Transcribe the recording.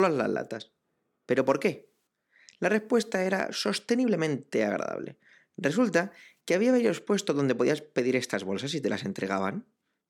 las latas. ¿Pero por qué? La respuesta era sosteniblemente agradable. Resulta que había varios puestos donde podías pedir estas bolsas y te las entregaban,